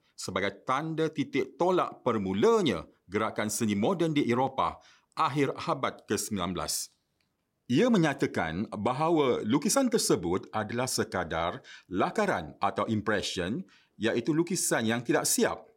sebagai tanda titik tolak permulanya gerakan seni moden di Eropah akhir abad ke-19. Ia menyatakan bahawa lukisan tersebut adalah sekadar lakaran atau impression iaitu lukisan yang tidak siap.